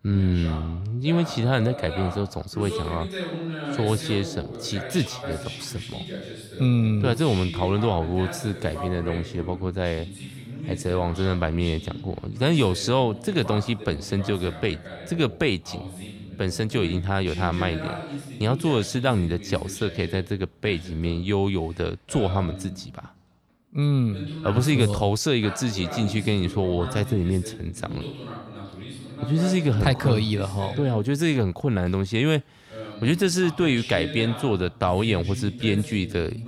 。嗯，因为其他人在改编的时候，总是会想要说些什么，其自己的种什么。嗯，对啊，这我们讨论多好多次改编的东西，包括在《海贼王》真人版面也讲过。但是有时候这个东西本身就个背，这个背景。本身就已经它有它的卖点，你要做的是让你的角色可以在这个背景里面悠悠的做他们自己吧，嗯，而不是一个投射一个自己进去跟你说我在这里面成长了，我觉得这是一个很太刻意了哈，对啊，我觉得这是一个很困难的东西，因为我觉得这是对于改编做的导演或是编剧的